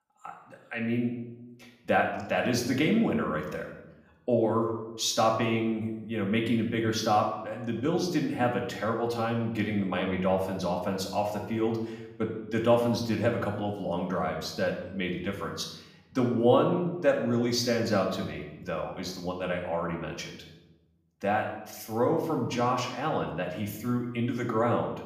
i mean that that is the game winner right there or stopping, you know, making a bigger stop. The Bills didn't have a terrible time getting the Miami Dolphins offense off the field, but the Dolphins did have a couple of long drives that made a difference. The one that really stands out to me, though, is the one that I already mentioned. That throw from Josh Allen that he threw into the ground.